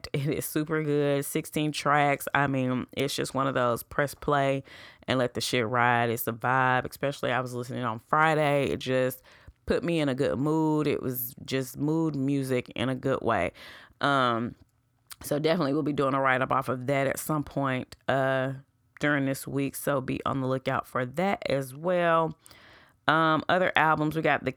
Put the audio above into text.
It is super good. Sixteen tracks. I mean, it's just one of those press play and let the shit ride. It's a vibe. Especially I was listening on Friday. It just put me in a good mood. It was just mood music in a good way. Um, so definitely we'll be doing a write-up off of that at some point uh during this week. So be on the lookout for that as well. Um, other albums we got the